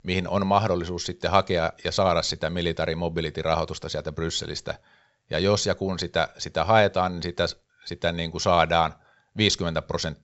mihin on mahdollisuus sitten hakea ja saada sitä military rahoitusta sieltä Brysselistä. Ja jos ja kun sitä, sitä haetaan, niin sitä, sitä niin kuin saadaan 50